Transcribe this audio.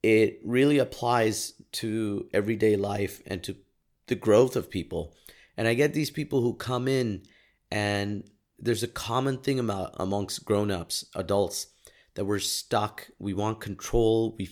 it really applies to everyday life and to the growth of people. And I get these people who come in, and there's a common thing about amongst grown-ups, adults we're stuck we want control we